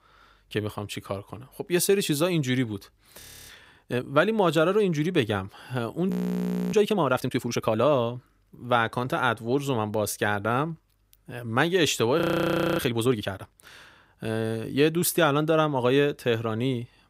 که میخوام چی کار کنم خب یه سری چیزا اینجوری بود ولی ماجرا رو اینجوری بگم اونجایی که ما رفتیم توی فروش کالا و اکانت ادورز رو من باز کردم من یه اشتباه خیلی بزرگی کردم یه دوستی الان دارم آقای تهرانی